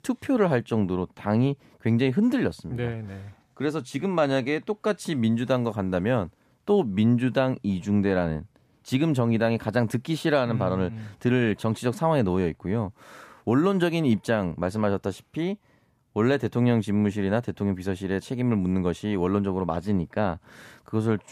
투표를 할 정도로 당이 굉장히 흔들렸습니다. 네, 네. 그래서 지금 만약에 똑같이 민주당과 간다면 또 민주당 이중대라는 지금 정의당이 가장 듣기 싫어하는 음. 발언을 들을 정치적 상황에 놓여 있고요. 원론적인 입장 말씀하셨다시피 원래 대통령 집무실이나 대통령 비서실에 책임을 묻는 것이 원론적으로 맞으니까 그것을